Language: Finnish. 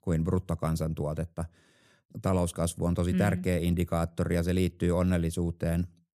kuin bruttokansantuotetta. Talouskasvu on tosi mm-hmm. tärkeä indikaattori ja se liittyy onnellisuuteen